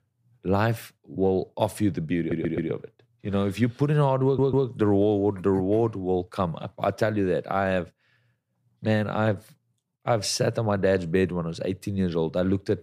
Life will offer you the beauty of it. You know, if you put in hard work, the reward, the reward will come up. I tell you that. I have, man, I've I've sat on my dad's bed when I was 18 years old. I looked at